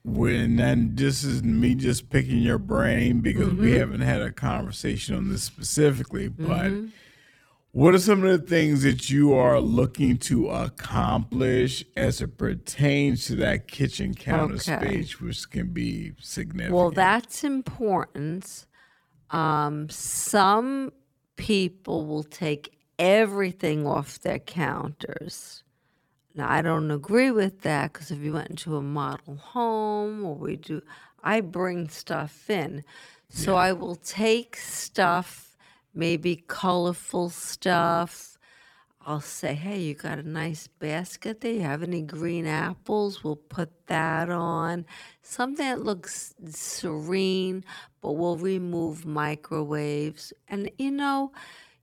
When then this is me just picking your brain because mm-hmm. we haven't had a conversation on this specifically, but. Mm-hmm. What are some of the things that you are looking to accomplish as it pertains to that kitchen counter okay. space which can be significant? Well, that's important. Um, some people will take everything off their counters. Now I don't agree with that because if you went into a model home or we do I bring stuff in. So yeah. I will take stuff, maybe colorful stuff. I'll say, hey, you got a nice basket there? You have any green apples? We'll put that on. Something that looks serene, but we'll remove microwaves. And you know,